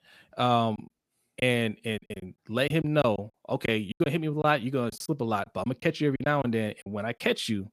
um and and and let him know. Okay, you're gonna hit me with a lot. You're gonna slip a lot, but I'm gonna catch you every now and then. And when I catch you,